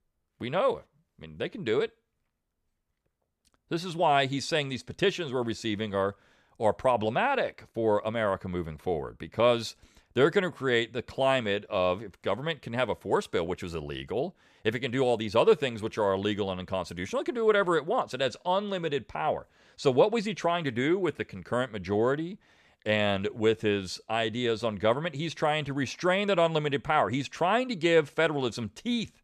We know it. I mean, they can do it. This is why he's saying these petitions we're receiving are are problematic for America moving forward because they're going to create the climate of if government can have a force bill, which is illegal. If it can do all these other things, which are illegal and unconstitutional, it can do whatever it wants. It has unlimited power. So, what was he trying to do with the concurrent majority? And with his ideas on government, he's trying to restrain that unlimited power. He's trying to give federalism teeth.